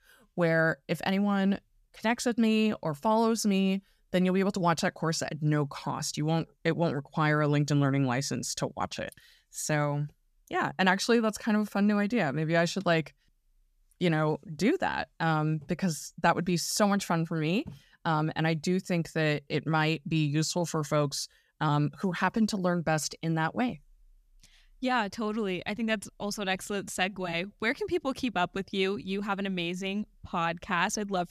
where if anyone connects with me or follows me then you'll be able to watch that course at no cost you won't it won't require a linkedin learning license to watch it so yeah and actually that's kind of a fun new idea maybe i should like you know, do that um, because that would be so much fun for me. Um, and I do think that it might be useful for folks um, who happen to learn best in that way. Yeah, totally. I think that's also an excellent segue. Where can people keep up with you? You have an amazing podcast. I'd love